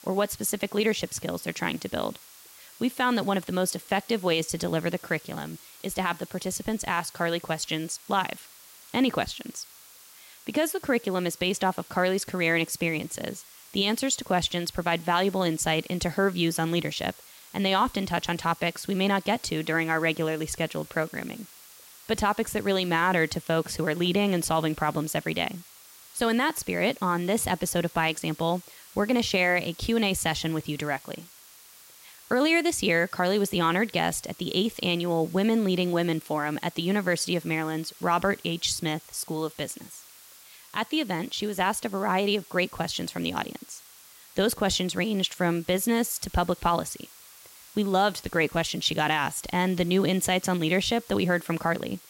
or what specific leadership skills they're trying to build, we've found that one of the most effective ways to deliver the curriculum is to have the participants ask Carly questions live. Any questions. Because the curriculum is based off of Carly's career and experiences, the answers to questions provide valuable insight into her views on leadership, and they often touch on topics we may not get to during our regularly scheduled programming, but topics that really matter to folks who are leading and solving problems every day. So in that spirit, on this episode of By Example, we're going to share a Q&A session with you directly. Earlier this year, Carly was the honored guest at the 8th Annual Women Leading Women Forum at the University of Maryland's Robert H. Smith School of Business. At the event, she was asked a variety of great questions from the audience. Those questions ranged from business to public policy. We loved the great questions she got asked and the new insights on leadership that we heard from Carly,